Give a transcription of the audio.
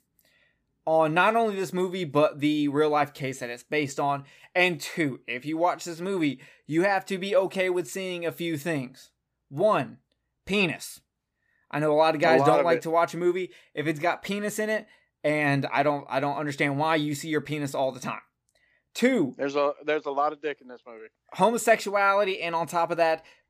on not only this movie but the real life case that it's based on. And two, if you watch this movie, you have to be okay with seeing a few things. One, penis. I know a lot of guys lot don't of like it. to watch a movie if it's got penis in it, and I don't I don't understand why you see your penis all the time. Two. There's a there's a lot of dick in this movie. Homosexuality, and on top of that,